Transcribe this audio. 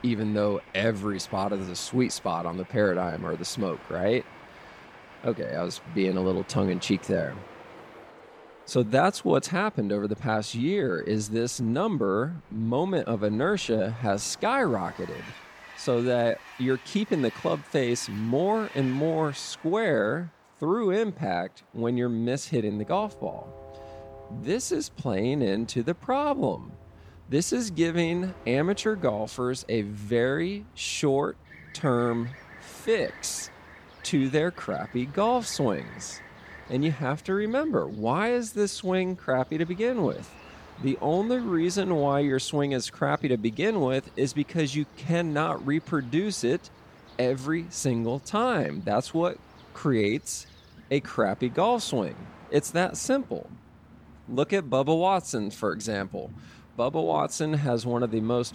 even though every spot is a sweet spot on the paradigm or the smoke, right? Okay, I was being a little tongue-in-cheek there. So that's what's happened over the past year, is this number moment of inertia has skyrocketed so that you're keeping the club face more and more square. Through impact when you're mishitting the golf ball. This is playing into the problem. This is giving amateur golfers a very short term fix to their crappy golf swings. And you have to remember why is this swing crappy to begin with? The only reason why your swing is crappy to begin with is because you cannot reproduce it every single time. That's what creates. A crappy golf swing. It's that simple. Look at Bubba Watson, for example. Bubba Watson has one of the most